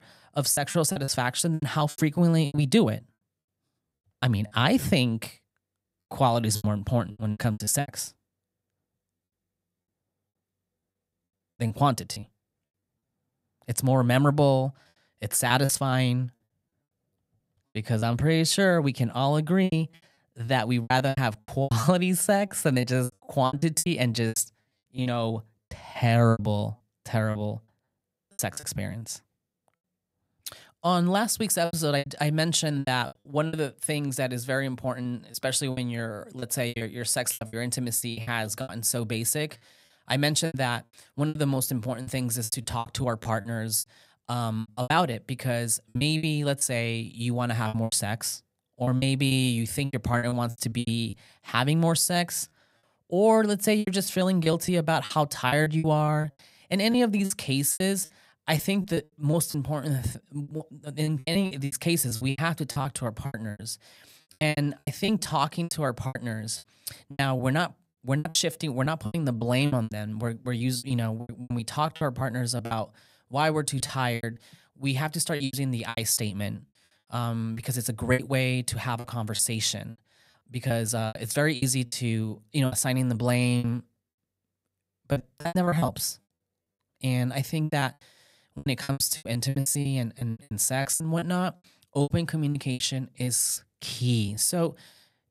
of sexual satisfaction than how frequently we do it i mean i think quality is more important when it comes to sex than quantity it's more memorable it's satisfying because i'm pretty sure we can all agree that we rather have quality sex than just quantity and just you know terrible terrible sex experience on last week's episode, I, I mentioned that one of the things that is very important, especially when your, let's say, your your sex life, or your intimacy has gotten so basic, I mentioned that one of the most important things is to talk to our partners um, about it because maybe, let's say, you want to have more sex, or maybe you think your partner wants to be having more sex, or let's say you're just feeling guilty about how tired you are. In any of these cases. I think that most important th- in any of these cases, we have to talk to our partners and I think talking to our partners now, we're not, we're not shifting. We're not putting the blame on them. We're, we're use, you know, we're, when we talk to our partners about why we're too tired, we have to start using the I statement um, because it's a great way to have a conversation because uh, it's very easy to, you know, assigning the blame, but that never helps. And I think that, when it comes to intimacy and, and and sex and whatnot open communication is key so